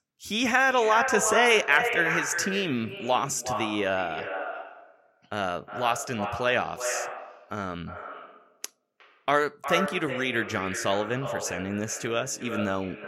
He had a lot to say after his team lost the uh uh lost in the playoffs. Um our thank you to reader John Sullivan for sending this to us, even though